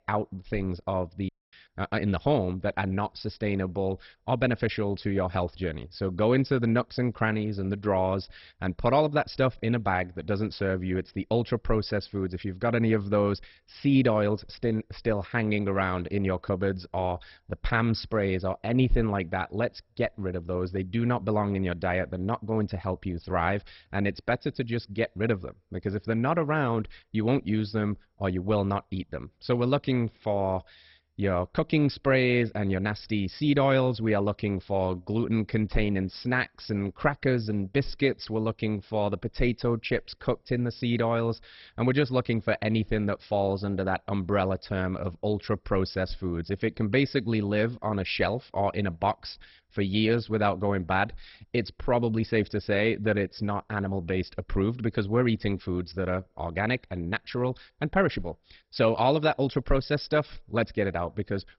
out things of the uh, in the home that are not sustainable or beneficial to your health journey. So go into the nooks and crannies and the drawers. And put all of that stuff in a bag that doesn't serve you. It's the ultra processed foods. If you've got any of those seed oils still hanging around in your cupboards or the PAM sprays or anything like that, let's get rid of those. They do not belong in your diet. They're not going to help you thrive. And it's better to just get rid of them because if they're not around, you won't use them or you will not eat them. So we're looking for. Your cooking sprays and your nasty seed oils. We are looking for gluten containing snacks and crackers and biscuits. We're looking for the potato chips cooked in the seed oils. And we're just looking for anything that falls under that umbrella term of ultra processed foods. If it can basically live on a shelf or in a box, for years without going bad, it's probably safe to say that it's not animal based approved because we're eating foods that are organic and natural and perishable. So, all of that ultra processed stuff, let's get it out because